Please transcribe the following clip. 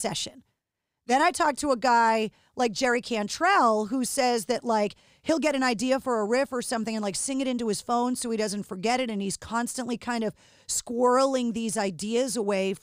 session. Then I talked to a guy like Jerry Cantrell who says that, like, he'll get an idea for a riff or something and, like, sing it into his phone so he doesn't forget it. And he's constantly kind of squirreling these ideas away